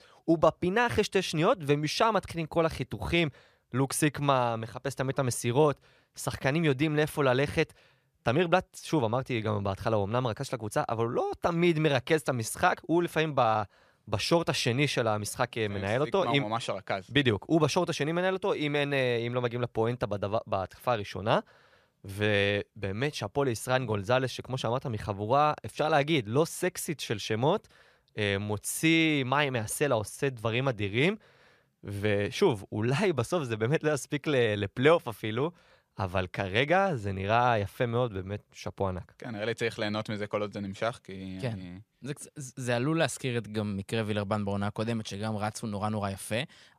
הוא בפינה אחרי שתי שניות, ומשם מתקינים כל החיתוכים. לוק סיקמה מחפש תמיד את המסירות. שחקנים יודעים לאיפה ללכת. תמיר בלאט, שוב, אמרתי גם בהתחלה, הוא אמנם הרכז של הקבוצה, אבל הוא לא תמיד מרכז את המשחק. הוא לפעמים ב- בשורט השני של המשחק מנהל אותו. סיקמה אם... הוא ממש הרכז. בדיוק. הוא בשורט השני מנהל אותו, אם, אין, אם לא מגיעים לפואנטה בתקופה ובאמת שאפו לישראל גולדזלס, שכמו שאמרת, מחבורה, אפשר להגיד, לא סקסית של שמות, מוציא מים מה מהסלע, עושה דברים אדירים. ושוב, אולי בסוף זה באמת לא יספיק לפלייאוף אפילו. אבל כרגע זה נראה יפה מאוד, באמת שאפו ענק. כן, נראה לי צריך ליהנות מזה כל עוד זה נמשך, כי... כן, אני... זה, זה, זה עלול להזכיר את גם מקרה וילרבן בעונה הקודמת, שגם רצו נורא נורא יפה,